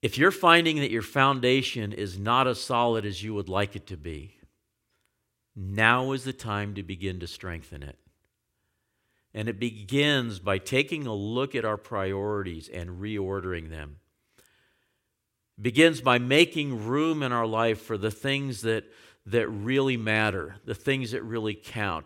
if you're finding that your foundation is not as solid as you would like it to be now is the time to begin to strengthen it and it begins by taking a look at our priorities and reordering them it begins by making room in our life for the things that, that really matter the things that really